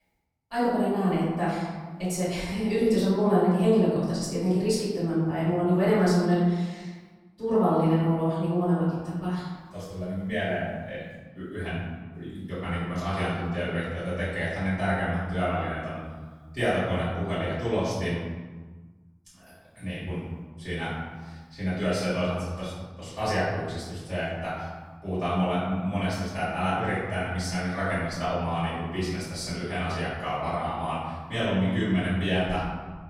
aika paljon näen, että, että, se yritys on mulle ainakin henkilökohtaisesti jotenkin riskittömämpää ja mulla on enemmän semmoinen turvallinen olo niin kuin monellakin tapaa. Tuossa tulee mieleen yhden, joka myös asiantuntija tekee, että hänen tärkeimmät työvälineet on tietokone, puhelin ja tulostin niin siinä, siinä, työssä ja toisaalta sitten tuossa asiakkuuksista just se, että Puhutaan mole, monesti sitä, että älä yrittäjänä missään nimessä rakenna sitä omaa bisnestä sen yhden asiakkaan varaamaan, vaan mieluummin kymmenen pientä